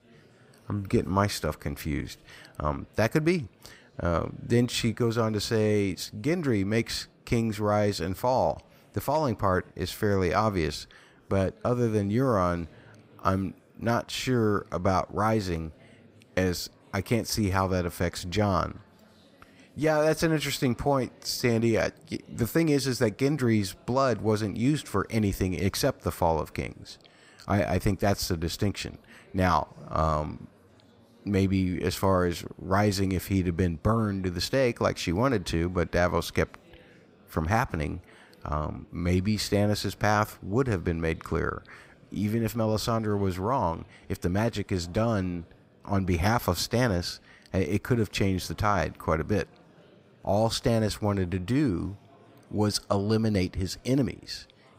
I'm getting my stuff confused. Um, that could be. Uh, then she goes on to say, "Gendry makes kings rise and fall." The falling part is fairly obvious, but other than Euron, I'm not sure about rising, as. I can't see how that affects John. Yeah, that's an interesting point, Sandy. I, the thing is, is that Gendry's blood wasn't used for anything except the fall of kings. I, I think that's the distinction. Now, um, maybe as far as rising, if he'd have been burned to the stake like she wanted to, but Davos kept from happening, um, maybe Stannis' path would have been made clearer. Even if Melisandre was wrong, if the magic is done, on behalf of Stannis, it could have changed the tide quite a bit. All Stannis wanted to do was eliminate his enemies.